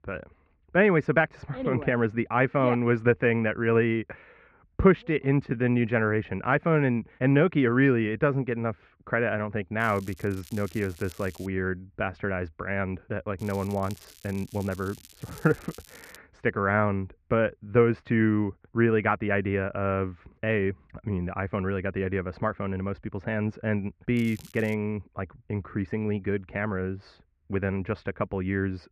but. But anyway, so back to smartphone anyway. cameras. The iPhone yeah. was the thing that really pushed it into the new generation. iPhone and and Nokia really. It doesn't get enough credit, I don't think, now because Nokia is this like weird bastardized brand that like no one wants and will never sort of stick around. But those two really got the idea of a. I mean, the iPhone really got the idea of a smartphone into most people's hands, and B getting like increasingly good cameras. Within just a couple years